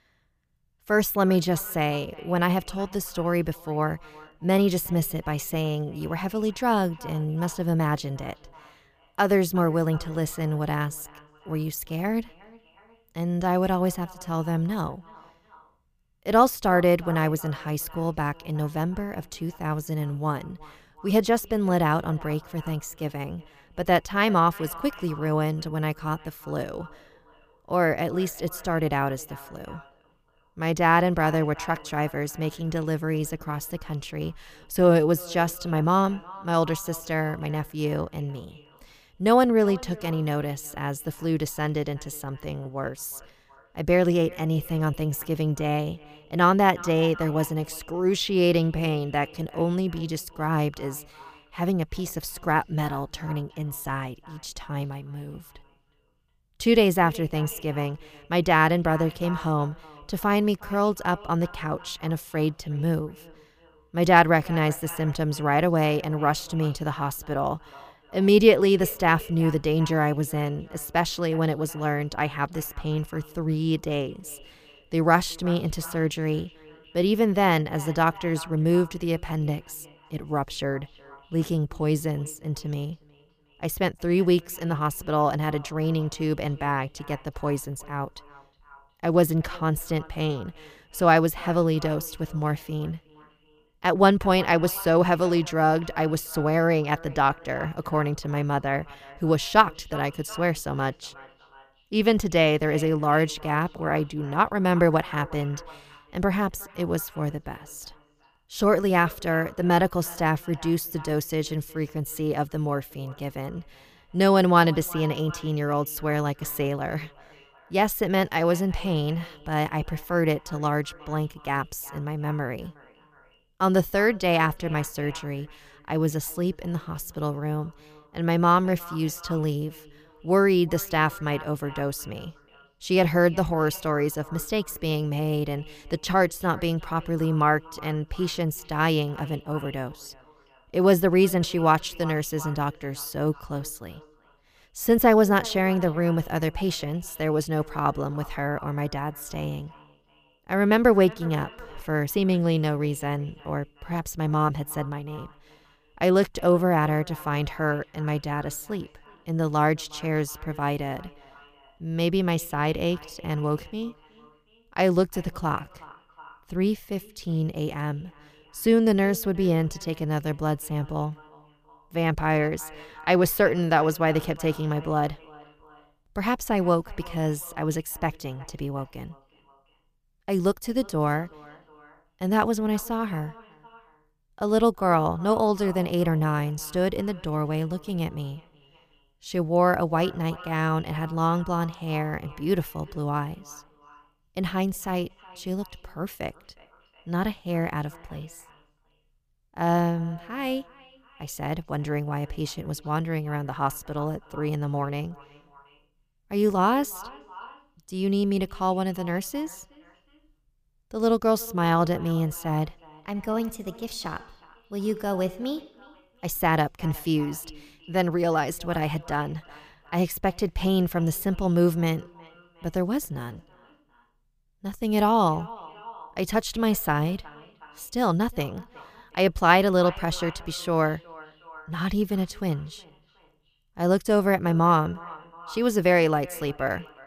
First, let me just say when I have told the story before, many dismiss it by saying you were heavily drugged and must have imagined it. Others more willing to listen would ask, were you scared? and i would always have to tell them no it all started when i was in high school back in november of 2001 we had just been let out on break for thanksgiving but that time off was quickly ruined when i caught the flu or at least it started out as the flu my dad and brother were truck drivers making deliveries across the country so it was just my mom my older sister my nephew and me No one really took any notice as the flu descended into something worse. I barely ate anything on Thanksgiving Day, and on that day there was an excruciating pain that can only be described as having a piece of scrap metal turning inside each time I moved. Two days after Thanksgiving, my dad and brother came home to find me curled up on the couch and afraid to move. My dad recognized the symptoms right away and rushed me to the hospital. Immediately, the staff knew the danger I was in, especially when it was learned I had this pain for three days. They rushed me into surgery, but even then, as the doctors removed the appendix, it ruptured, leaking poisons into me. I spent three weeks in the hospital and had a draining tube and bag to get the poisons out. I was in constant pain, so I was heavily dosed with morphine. At one point I was so heavily drugged I was swearing at the doctor, according to my mother, who was shocked that I could swear so much. Even today there is a large gap where I do not remember what happened, and perhaps it was for the best. Shortly after, the medical staff reduced the dosage and frequency of the morphine given. No one wanted to see an 18 year old swear like a sailor. Yes, it meant I was in pain, but I preferred it to large blank gaps in my memory. On the 3rd day after my surgery, I was asleep in the hospital room and my mom refused to leave, worried the staff might overdose me. She had heard the horror stories of mistakes being made and the charts not being properly marked and patients dying of an overdose. It was the reason she watched the nurses and doctors so closely. Since I was not sharing the room with other patients, there was no problem with her or my dad staying i remember waking up for seemingly no reason or perhaps my mom had said my name i looked over at her to find her and my dad asleep in the large chairs provided maybe my side ached and woke me i looked at the clock 3:15 a.m. soon the nurse would be in to take another blood sample vampires i was certain that was why they kept taking my blood perhaps i woke because i was expecting to be woken I looked to the door, and that was when I saw her. A little girl, no older than eight or nine, stood in the doorway looking at me. She wore a white nightgown and had long blonde hair and beautiful blue eyes. In hindsight, she looked perfect, not a hair out of place. Um, hi, I said, wondering why a patient was wandering around the hospital at three in the morning. Are you lost? Do you need me to call one of the nurses? The little girl smiled at me and said, I'm going to the gift shop. Will you go with me? I sat up, confused, then realized what I had done. I expected pain from the simple movement, but there was none. Nothing at all. I touched my side. Still nothing. I applied a little pressure to be sure. Not even a twinge. I looked over at my mom. She was a very light sleeper.